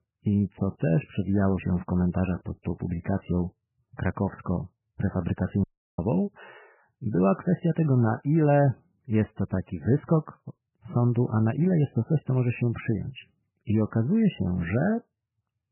i co też przewijało się w komentarzach pod tą publikacją krakowsko-prefabrykacyjną stalową, była kwestia tego, na ile jest to taki wyskok sądu, a na ile jest to coś, co może się przyjąć. I okazuje się, że